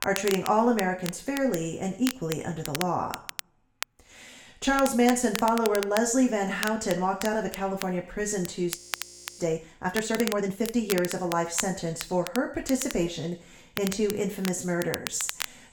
are treating all Americans fairly and equally under the law. Charles Manson follower Leslie Van Houten walked out of a California prison Tuesday after serving more than 50 years of a life sentence for her participation in two infamous murders.